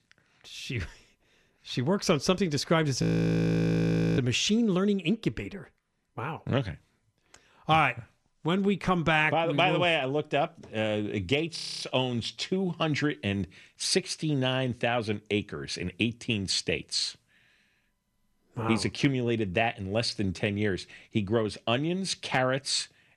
She she works on something described as a machine learning incubator. Wow. Okay. All right. When we come back. By the, we'll... by the way, I looked up uh, Gates owns 269,000 acres in 18 states. Wow. He's accumulated that in less than 10 years. He grows onions, carrots,